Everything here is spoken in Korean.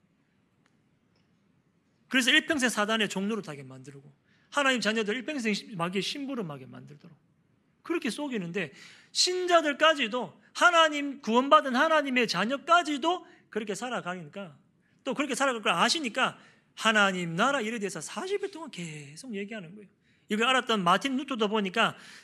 그래서 일평생 사단의 종로로 다게 만들고, 하나님 자녀들 일평생 마귀의 신부름하게 만들도록. 그렇게 속이는데 신자들까지도, 하나님, 구원받은 하나님의 자녀까지도 그렇게 살아가니까, 또 그렇게 살아갈 걸 아시니까, 하나님 나라 이래 대해서 40일 동안 계속 얘기하는 거예요. 여기 알았던 마틴 루트도 보니까